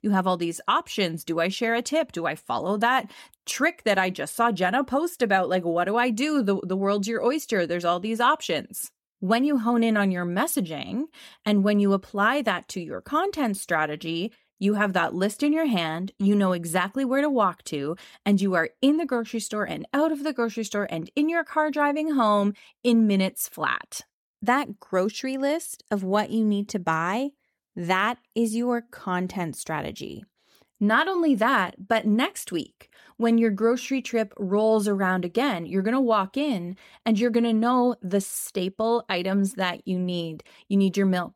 You have all these options. Do I share a tip? Do I follow that trick that I just saw Jenna post about? Like, what do I do? The the world's your oyster. There's all these options. When you hone in on your messaging and when you apply that to your content strategy, you have that list in your hand. You know exactly where to walk to, and you are in the grocery store and out of the grocery store and in your car driving home in minutes flat. That grocery list of what you need to buy. That is your content strategy. Not only that, but next week when your grocery trip rolls around again, you're going to walk in and you're going to know the staple items that you need. You need your